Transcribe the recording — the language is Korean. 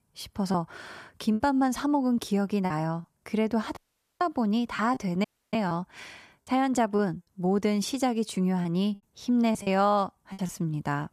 싶어서 김밥만 사 먹은 기억이 나요. 그래도 하다 보니 다 되네요. 사연자분 모든 시작이 중요하니 힘내세요 하셨습니다.